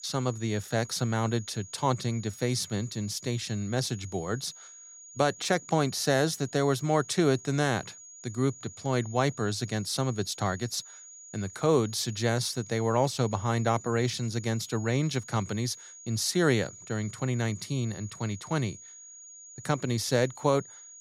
Some of the effects amounted to taunting defacement in station message boards. But Checkpoint says that there was more to it than that. The group deployed wipers against some of its targets and the code suggests that they were also behind operations against a range of companies in Syria during 2019 and 2020. The company said, quote,